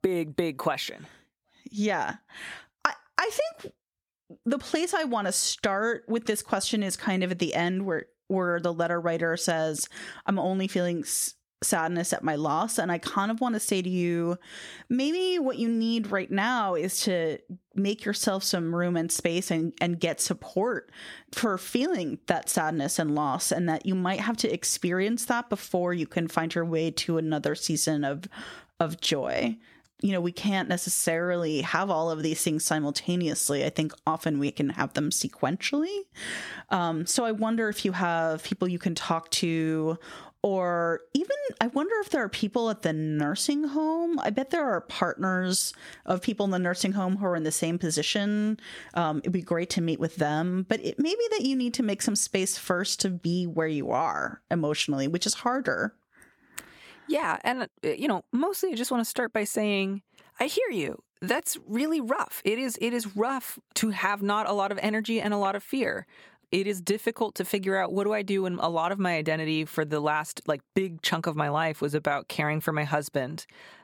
big big question. Yeah. I I think the place I want to start with this question is kind of at the end where where the letter writer says I'm only feeling s- sadness at my loss and I kind of want to say to you maybe what you need right now is to make yourself some room and space and and get support. For feeling that sadness and loss, and that you might have to experience that before you can find your way to another season of, of joy, you know we can't necessarily have all of these things simultaneously. I think often we can have them sequentially. Um, so I wonder if you have people you can talk to or even i wonder if there are people at the nursing home i bet there are partners of people in the nursing home who are in the same position um, it'd be great to meet with them but it may be that you need to make some space first to be where you are emotionally which is harder yeah and you know mostly i just want to start by saying i hear you that's really rough it is it is rough to have not a lot of energy and a lot of fear it is difficult to figure out what do I do when a lot of my identity for the last like big chunk of my life was about caring for my husband